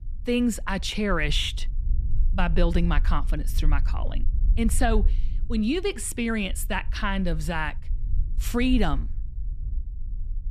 things I cherished by building my confidence through my calling. And so, when you've experienced that kind of Zach freedom,